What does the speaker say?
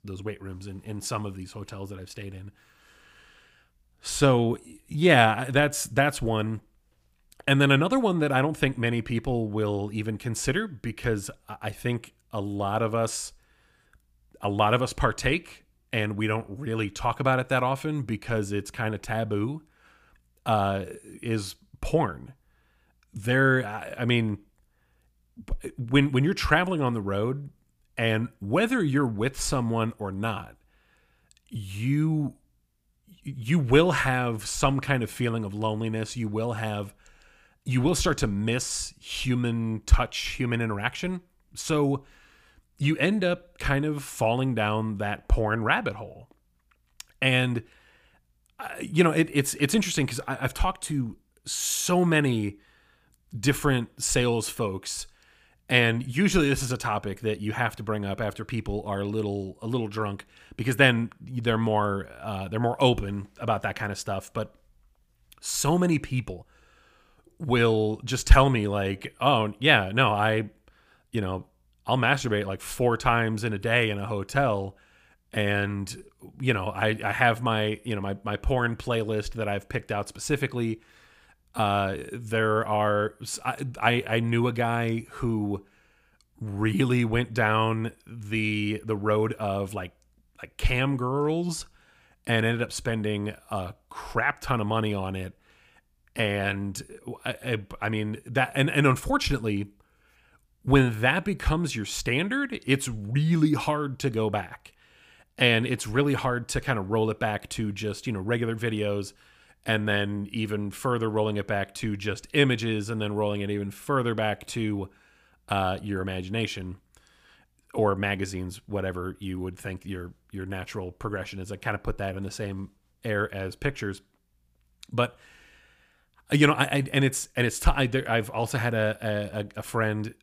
those weight rooms in in some of these hotels that i've stayed in so yeah that's that's one and then another one that i don't think many people will even consider because i think a lot of us a lot of us partake and we don't really talk about it that often because it's kind of taboo uh is porn there i, I mean when when you're traveling on the road and whether you're with someone or not, you you will have some kind of feeling of loneliness. you will have you will start to miss human touch, human interaction. So you end up kind of falling down that porn rabbit hole. And uh, you know, it, it's it's interesting because I've talked to so many different sales folks, and usually this is a topic that you have to bring up after people are a little a little drunk because then they're more uh they're more open about that kind of stuff but so many people will just tell me like oh yeah no i you know i'll masturbate like four times in a day in a hotel and you know i i have my you know my my porn playlist that i've picked out specifically uh, there are I, I knew a guy who really went down the the road of like, like cam girls and ended up spending a crap ton of money on it. And I, I, I mean that and, and unfortunately, when that becomes your standard, it's really hard to go back. And it's really hard to kind of roll it back to just you know regular videos. And then even further rolling it back to just images and then rolling it even further back to uh, your imagination or magazines, whatever you would think your your natural progression is. I kind of put that in the same air as pictures. But you know, I, I and it's and it's tied I've also had a, a a friend